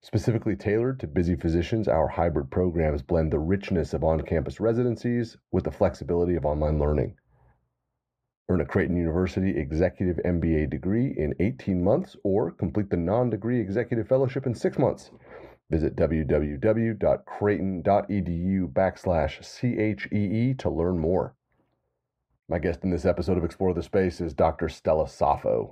Specifically tailored to busy physicians, our hybrid programs blend the richness of on-campus residencies with the flexibility of online learning earn a creighton university executive mba degree in 18 months or complete the non-degree executive fellowship in six months visit www.creighton.edu backslash c-h-e-e to learn more my guest in this episode of Explore the Space is Dr. Stella Safo.